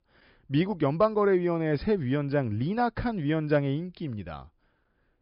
미국 연방거래위원회의 새 위원장 리나 칸 위원장의 인기입니다.